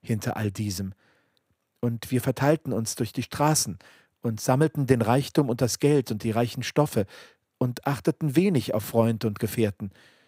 hinter all diesem. Und wir verteilten uns durch die Straßen, und sammelten den Reichtum und das Geld und die reichen Stoffe, und achteten wenig auf Freunde und Gefährten.